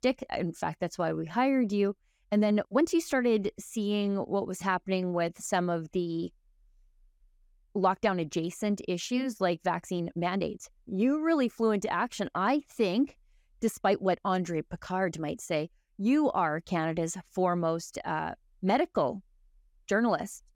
In fact, that's why we hired you. And then once you started seeing what was happening with some of the lockdown adjacent issues like vaccine mandates, you really flew into action, I think. Despite what Andre Picard might say, you are Canada's foremost uh, medical journalist